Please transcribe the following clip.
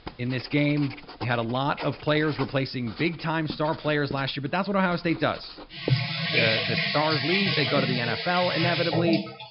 in this game you had a lot of players replacing big-time star players last year, but that's what Ohio State does. the The stars leave; they go to the NFL inevitably,